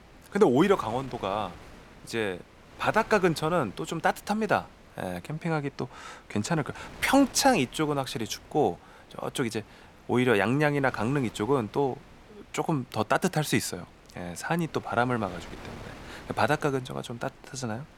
근데 오히려 강원도가 이제 바닷가 근처는 또좀 따뜻합니다. 예, 캠핑하기 또 괜찮을 거. 평창 이쪽은 확실히 춥고 저쪽 이제 오히려 양양이나 강릉 이쪽은 또 조금 더 따뜻할 수 있어요. 예, 산이 또 바람을 막아주기 때문에 바닷가 근처가 좀 따뜻하잖아요.